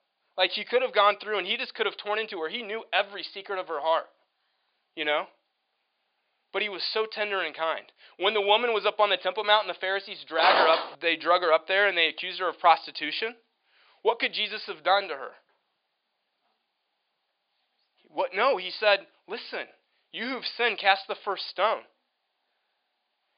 Like he could have gone through and he just could have torn into her. He knew every secret of her heart. You know? but he was so tender and kind when the woman was up on the temple mount and the pharisees drag her up they drug her up there and they accuse her of prostitution what could jesus have done to her what no he said listen you who've sinned cast the first stone